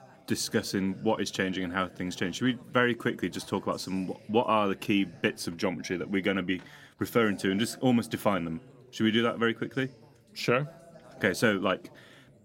discussing what is changing and how things change should we very quickly just talk about some what are the key bits of geometry that we're going to be referring to and just almost define them should we do that very quickly sure okay so like